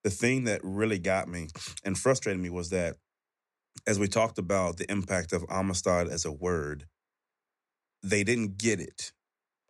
The thing that really got me and frustrated me was that, as we talked about the impact of Amistad as a word, they didn't get it.